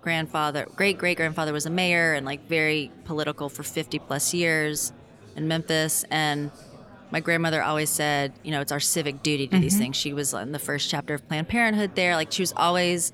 grandfather, great great grandfather, was a mayor and like very political for fifty plus years in Memphis. And my grandmother always said, you know, it's our civic duty to mm-hmm. these things. She was in the first chapter of Planned Parenthood there. Like she was always